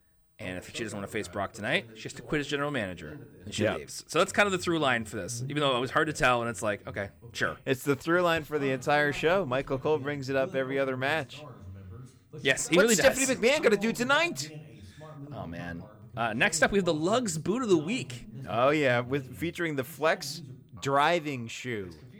And if she doesn't want to face Brock tonight, she has to quit as general manager and she yep. leaves." So that's kind of the through line for this, even though it was hard to tell. And it's like, okay, sure, it's the through line for the entire show. Michael Cole brings it up every other match. Yes, he what's really Stephanie does. McMahon gonna do tonight? Oh man! Uh, next up, we have the Lugs Boot of the Week. Oh yeah, with featuring the Flex. Driving shoe.